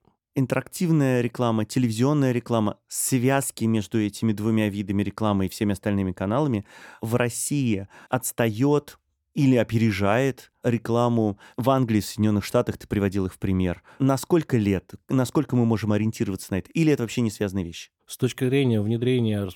Интерактивная реклама, телевизионная реклама, связки между этими двумя видами рекламы и всеми остальными каналами в России отстает или опережает? рекламу в Англии, в Соединенных Штатах, ты приводил их в пример. Насколько лет, насколько мы можем ориентироваться на это? Или это вообще не связанные вещи? С точки зрения внедрения,